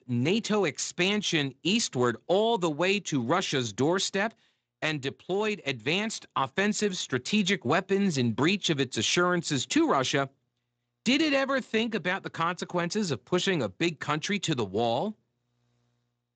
nato expansion eastward all the way to russia's doorstep and deployed advanced offensive strategic weapons in breach of its assurances to Russia, did it ever think about the consequences of pushing a big country to the wall?